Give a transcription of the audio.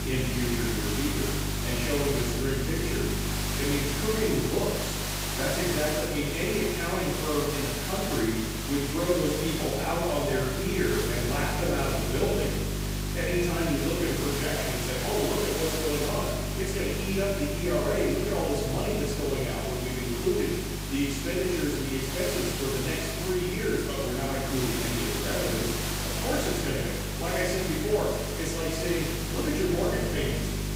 in future years either and showing this grim picture. I mean, it's cooking the books. That's exactly I mean, any accounting firm in the country would throw those people out on their ear and laugh them out of the building. Anytime you look at a projection and say, Oh, well, look at what's going on, it's going to eat up the ERA. Look at all this money that's going out when we've included the expenditures and the expenses for the next three years, but we're not including any of the revenues. Of course, it's going to go. Like I said before, it's like saying, Look at your mortgage payments